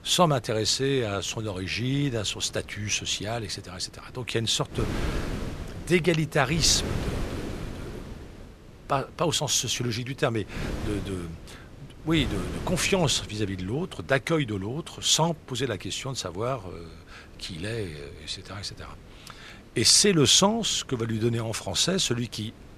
sans m'intéresser à son origine, à son statut social, etc. etc. Donc il y a une sorte d'égalitarisme, de, de, de, de, de, pas, pas au sens sociologique du terme, mais de, de, de, oui, de, de confiance vis-à-vis de l'autre, d'accueil de l'autre, sans poser la question de savoir euh, qui il est, etc., etc. Et c'est le sens que va lui donner en français celui qui